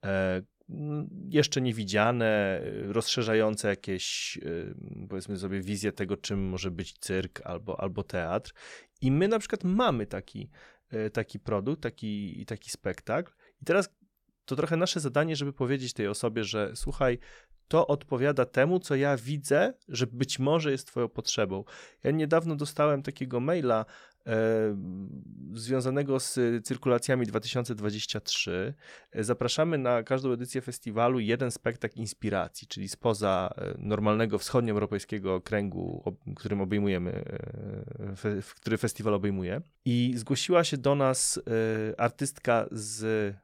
jeszcze niewidziane, rozszerzające jakieś, powiedzmy sobie wizję tego, czym może być cyrk albo, albo teatr. I my na przykład mamy taki, taki produkt, taki, taki spektakl. I teraz to trochę nasze zadanie, żeby powiedzieć tej osobie, że słuchaj, to odpowiada temu, co ja widzę, że być może jest twoją potrzebą. Ja niedawno dostałem takiego maila, e, związanego z cyrkulacjami 2023. Zapraszamy na każdą edycję festiwalu jeden spektak inspiracji, czyli spoza normalnego, wschodnioeuropejskiego kręgu, którym obejmujemy fe, który festiwal obejmuje. I zgłosiła się do nas e, artystka z.